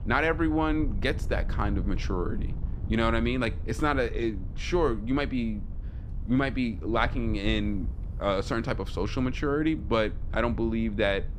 Not everyone gets that kind of maturity. You know what I mean? Like it's not a. It, sure, you might be, you might be lacking in a certain type of social maturity. But I don't believe that